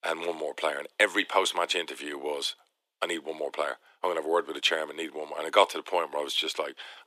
and one more player. And every post match interview was, I need one more player. I'm gonna have a word with the chairman, I need one more. And it got to the point where I was just like,